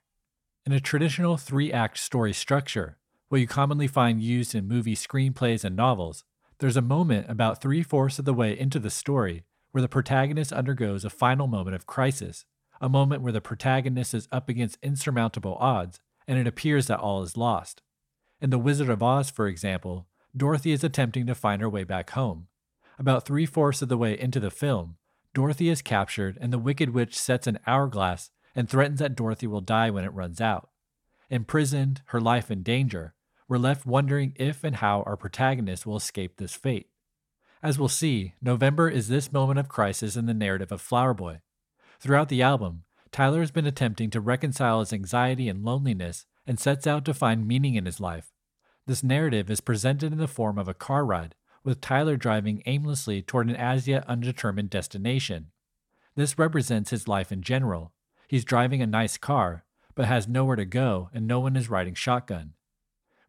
In a traditional three act story structure, what you commonly find used in movie screenplays and novels, there's a moment about three fourths of the way into the story where the protagonist undergoes a final moment of crisis, a moment where the protagonist is up against insurmountable odds and it appears that all is lost. In The Wizard of Oz, for example, Dorothy is attempting to find her way back home. About three fourths of the way into the film, Dorothy is captured and the Wicked Witch sets an hourglass and threatens that Dorothy will die when it runs out. Imprisoned, her life in danger, we're left wondering if and how our protagonist will escape this fate. As we'll see, November is this moment of crisis in the narrative of Flower Boy. Throughout the album, Tyler has been attempting to reconcile his anxiety and loneliness and sets out to find meaning in his life. This narrative is presented in the form of a car ride, with Tyler driving aimlessly toward an as yet undetermined destination. This represents his life in general. He's driving a nice car, but has nowhere to go and no one is riding shotgun.